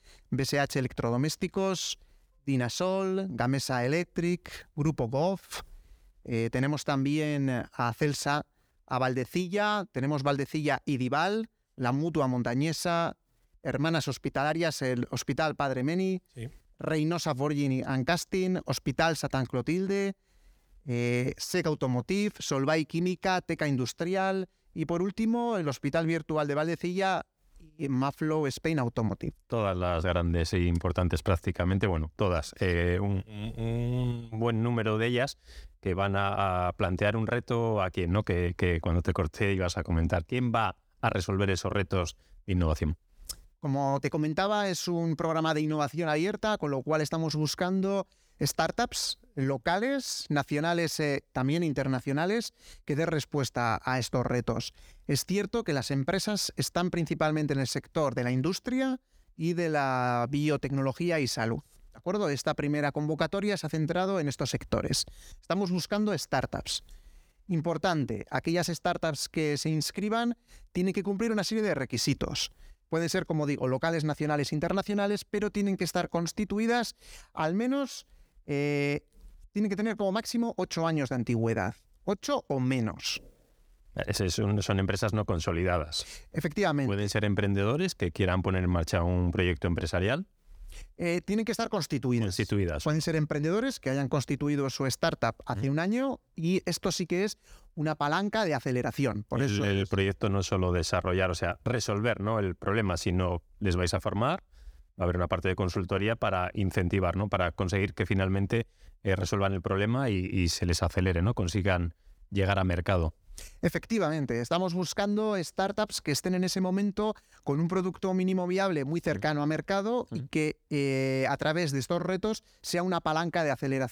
BSH Electrodomésticos, Dinasol, Gamesa Electric, Grupo Goff, eh, tenemos también a Celsa, a Valdecilla, tenemos Valdecilla y Dival, La Mutua Montañesa... Hermanas hospitalarias, el Hospital Padre Meni, sí. Reynosa Virginia and Casting, Hospital Satan Clotilde, eh, Seca Automotive, Solvay Química, Teca Industrial y por último el Hospital Virtual de Valdecilla y Maflow Spain Automotive. Todas las grandes e importantes prácticamente, bueno, todas, eh, un, un buen número de ellas que van a, a plantear un reto a quién, ¿no? Que, que cuando te corté ibas a comentar. ¿Quién va a resolver esos retos de innovación? Como te comentaba, es un programa de innovación abierta, con lo cual estamos buscando startups locales, nacionales e eh, también internacionales que den respuesta a estos retos. Es cierto que las empresas están principalmente en el sector de la industria y de la biotecnología y salud. ¿De acuerdo? Esta primera convocatoria se ha centrado en estos sectores. Estamos buscando startups. Importante: aquellas startups que se inscriban tienen que cumplir una serie de requisitos. Pueden ser, como digo, locales, nacionales, internacionales, pero tienen que estar constituidas al menos, eh, tienen que tener como máximo ocho años de antigüedad. Ocho o menos. Es, son, son empresas no consolidadas. Efectivamente. Pueden ser emprendedores que quieran poner en marcha un proyecto empresarial. Eh, tienen que estar constituidas. constituidas. Pueden ser emprendedores que hayan constituido su startup hace uh-huh. un año y esto sí que es una palanca de aceleración. Por el, eso es. el proyecto no es solo desarrollar, o sea, resolver ¿no? el problema, sino les vais a formar, va a haber una parte de consultoría para incentivar, ¿no? para conseguir que finalmente eh, resuelvan el problema y, y se les acelere, ¿no? consigan llegar a mercado. Efectivamente, estamos buscando startups que estén en ese momento con un producto mínimo viable muy cercano a mercado uh-huh. y que eh, a través de estos retos sea una palanca de